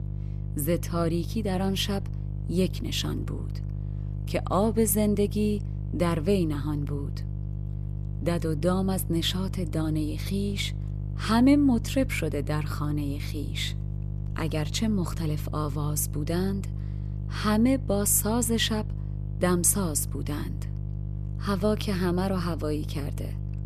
ز تاریکی در آن شب یک نشان بود که آب زندگی در وی نهان بود دد و دام از نشات دانه خیش همه مطرب شده در خانه خیش اگرچه مختلف آواز بودند همه با ساز شب دمساز بودند هوا که همه را هوایی کرده